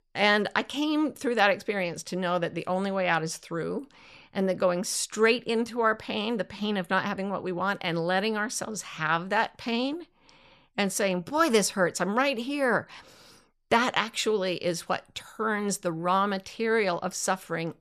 and I came through that experience to know that the only way out is through, and that going straight into our pain, the pain of not having what we want, and letting ourselves have that pain, and saying, Boy, this hurts. I'm right here. That actually is what turns the raw material of suffering